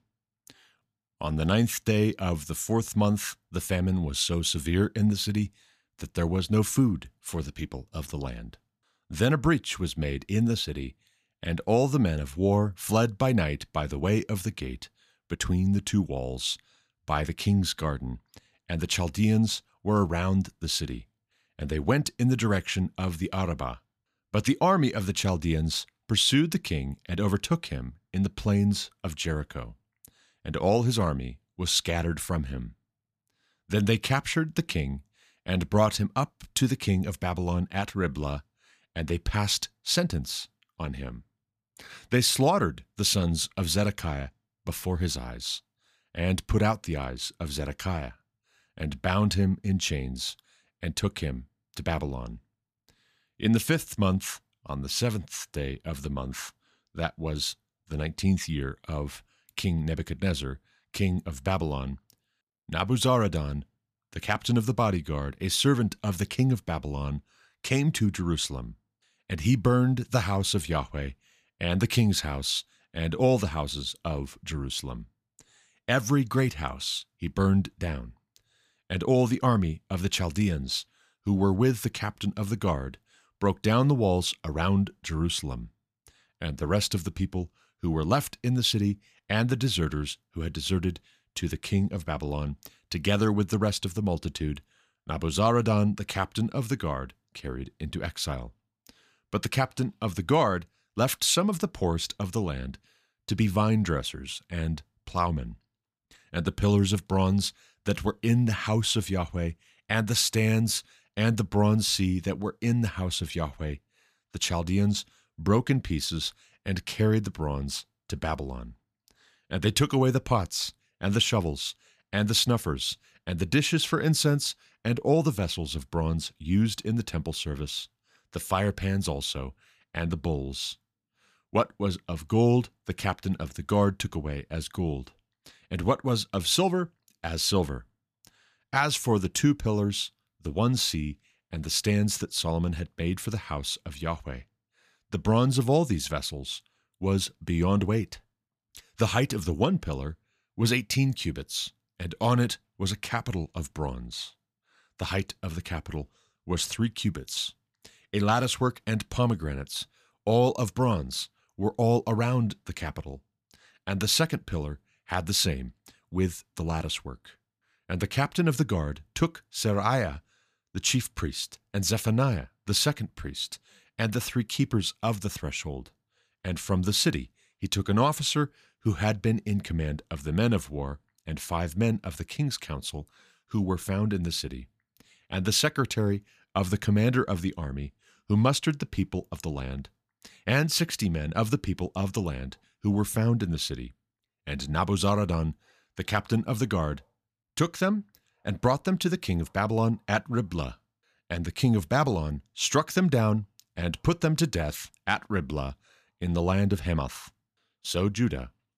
On the ninth day of the fourth month the famine was so severe in the city that there was no food for the people of the land. Then a breach was made in the city, and all the men of war fled by night by the way of the gate, between the two walls, by the king's garden. And the Chaldeans were around the city, and they went in the direction of the Arabah. But the army of the Chaldeans pursued the king, and overtook him in the plains of Jericho. And all his army was scattered from him. Then they captured the king, and brought him up to the king of Babylon at Riblah, and they passed sentence on him. They slaughtered the sons of Zedekiah before his eyes, and put out the eyes of Zedekiah, and bound him in chains, and took him to Babylon. In the fifth month, on the seventh day of the month, that was the nineteenth year of King Nebuchadnezzar, king of Babylon, Nabuzaradan, the captain of the bodyguard, a servant of the king of Babylon, came to Jerusalem. And he burned the house of Yahweh, and the king's house, and all the houses of Jerusalem. Every great house he burned down. And all the army of the Chaldeans, who were with the captain of the guard, broke down the walls around Jerusalem. And the rest of the people who were left in the city, and the deserters who had deserted to the king of Babylon, together with the rest of the multitude, Nabuzaradan, the captain of the guard, carried into exile. But the captain of the guard left some of the poorest of the land to be vine dressers and plowmen. And the pillars of bronze that were in the house of Yahweh, and the stands and the bronze sea that were in the house of Yahweh, the Chaldeans broke in pieces and carried the bronze to Babylon. And they took away the pots, and the shovels, and the snuffers, and the dishes for incense, and all the vessels of bronze used in the temple service, the fire pans also, and the bowls. What was of gold the captain of the guard took away as gold, and what was of silver as silver. As for the two pillars, the one sea, and the stands that Solomon had made for the house of Yahweh, the bronze of all these vessels was beyond weight. The height of the one pillar was eighteen cubits, and on it was a capital of bronze. The height of the capital was three cubits. A latticework and pomegranates, all of bronze, were all around the capital. And the second pillar had the same with the latticework. And the captain of the guard took Seraya, the chief priest, and Zephaniah the second priest, and the three keepers of the threshold, and from the city he took an officer who had been in command of the men of war, and five men of the king's council who were found in the city, and the secretary of the commander of the army who mustered the people of the land, and sixty men of the people of the land who were found in the city, and nabuzaradan, the captain of the guard, took them and brought them to the king of babylon at riblah, and the king of babylon struck them down and put them to death at riblah in the land of hamath. So Judah